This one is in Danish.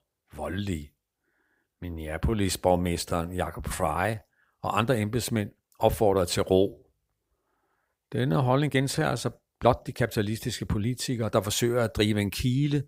voldelige. Men borgmesteren Jacob Frey og andre embedsmænd opfordrede til ro. Denne holdning gentager sig blot de kapitalistiske politikere, der forsøger at drive en kile